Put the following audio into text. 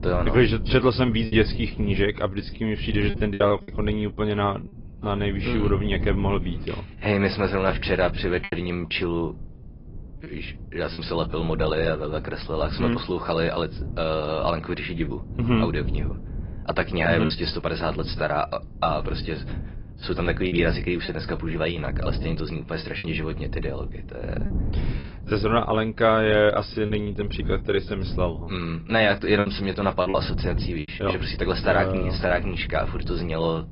Hmm. To četl jsem víc dětských knížek a vždycky mi přijde, že ten dialog jako není úplně na, na nejvyšší hmm. úrovni, jaké by mohl být. Hej, My jsme zrovna včera při večerním čilu, já jsem si lepil modely a veve kreslela, jak jsme hmm. poslouchali, ale uh, Alenku, když divu hmm. audioknihu a ta kniha je prostě mm-hmm. vlastně 150 let stará a, a, prostě jsou tam takový výrazy, které už se dneska používají jinak, ale stejně to zní úplně strašně životně, ty dialogy, to je... Ze Alenka je asi není ten příklad, který jsem myslel. Mm, ne, jenom se mě to napadlo asociací, víš, jo. že prostě takhle stará, kni- jo, jo, jo. stará knížka a furt to znělo